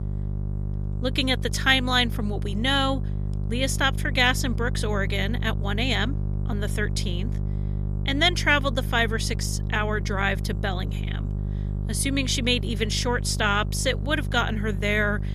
Looking at the timeline from what we know, Leah stopped for gas in Brooks, Oregon at 1 a.m. on the 13th and then traveled the five or six hour drive to bellingham assuming she made even short stops it would have gotten her there